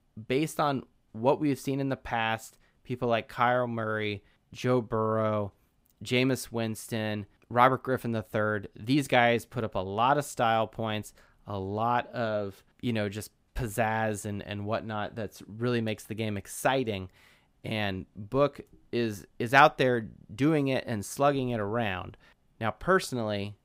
based on what we've seen in the past, people like Kyle Murray, Joe Burrow, Jameis Winston, Robert Griffin III, these guys put up a lot of style points, a lot of you know just pizzazz and, and whatnot that's really makes the game exciting and book is, is out there doing it and slugging it around now personally